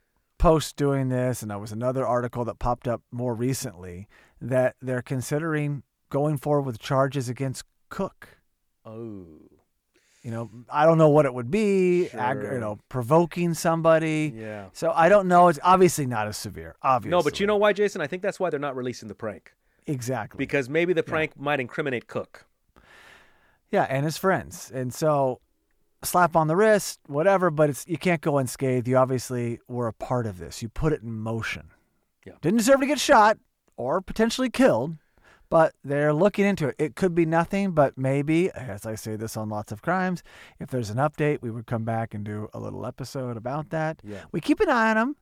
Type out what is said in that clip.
post doing this and there was another article that popped up more recently that they're considering going forward with charges against Cook. Oh. You know, I don't know what it would be, sure. ag- you know, provoking somebody. Yeah. So I don't know, it's obviously not as severe. Obviously. No, but you know why Jason? I think that's why they're not releasing the prank exactly because maybe the prank yeah. might incriminate cook yeah and his friends and so slap on the wrist whatever but it's you can't go unscathed you obviously were a part of this you put it in motion yeah. didn't deserve to get shot or potentially killed but they're looking into it it could be nothing but maybe as i say this on lots of crimes if there's an update we would come back and do a little episode about that yeah. we keep an eye on them